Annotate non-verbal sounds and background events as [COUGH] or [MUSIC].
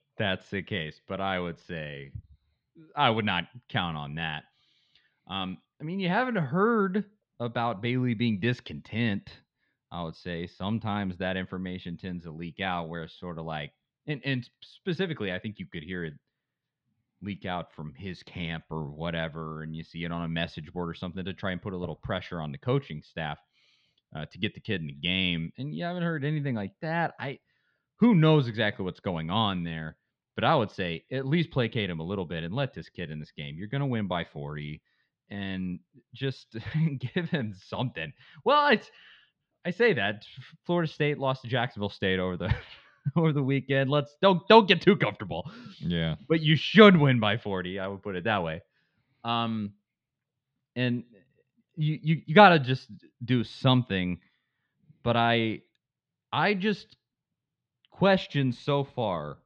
that's the case, but I would say I would not count on that. Um, I mean, you haven't heard about Bailey being discontent, I would say. Sometimes that information tends to leak out where it's sort of like and and specifically I think you could hear it leak out from his camp or whatever, and you see it on a message board or something to try and put a little pressure on the coaching staff. Uh, to get the kid in the game, and you haven't heard anything like that. I who knows exactly what's going on there, but I would say at least placate him a little bit and let this kid in this game. You're gonna win by 40 and just [LAUGHS] give him something. Well, it's I say that Florida State lost to Jacksonville State over the [LAUGHS] over the weekend. Let's don't, don't get too comfortable, yeah, but you should win by 40. I would put it that way. Um, and you you, you got to just do something but i i just question so far